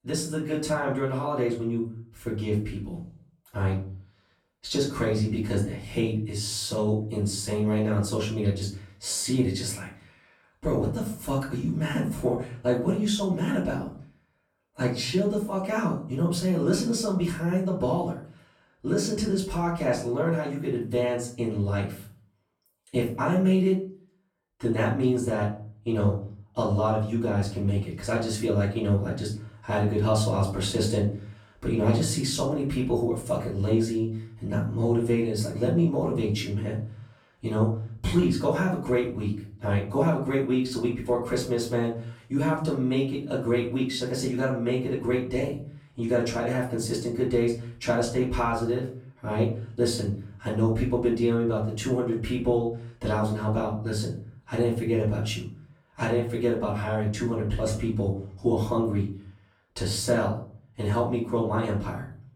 this is a good time during the holidays when you forgive people, all right? It's just crazy because the hate is so insane right now on social media. I just see it. It's just like, bro, what the fuck are you mad for? Like, what are you so mad about? Like, chill the fuck out. You know what I'm saying? Listen to some behind the baller. Listen to this podcast. Learn how you could advance in life. If I made it, then that means that, you know, a lot of you guys can make it. Cause I just feel like, you know, I just had a good hustle. I was persistent. But, you know, I just see so many people who are fucking lazy and not motivated. It's like, let me motivate you, man. You know, please go have a great week. All right. Go have a great week. It's the week before Christmas, man. You have to make it a great week. Just like I said, you gotta make it a great day. And you gotta try to have consistent good days, try to stay positive. All right listen i know people have been dealing me about the 200 people that i was going to help out listen i didn't forget about you i didn't forget about hiring 200 plus people who are hungry to sell and help me grow my empire